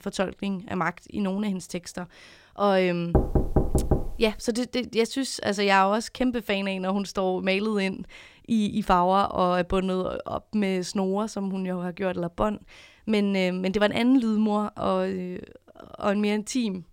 fortolkning af magt i nogle af hendes tekster. Og øh, ja, så det, det, jeg synes, altså jeg er jo også kæmpe fan af når hun står malet ind i, i farver og er bundet op med snore, som hun jo har gjort eller bånd, men, øh, men det var en anden lydmor og, øh, og en mere en team.